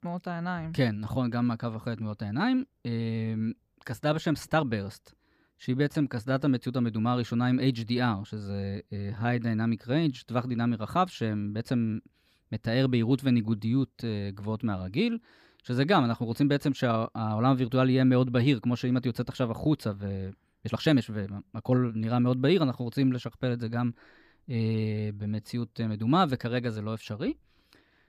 העיניים. כן, נכון, גם מעקב אחרי תמות העיניים. קסדה בשם סטארברסט, שהיא בעצם קסדת המציאות המדומה הראשונה עם HDR, שזה היי דיינאמיק ריינג', טווח דינמי רחב, שבעצם מתאר בהירות וניגודיות גבוהות מהרגיל, שזה גם, אנחנו רוצים בעצם שהעולם הווירטואלי יהיה מאוד בהיר, כמו שאם את יוצאת עכשיו החוצה ו... יש לך שמש והכל נראה מאוד בהיר, אנחנו רוצים לשכפל את זה גם אה, במציאות אה, מדומה, וכרגע זה לא אפשרי.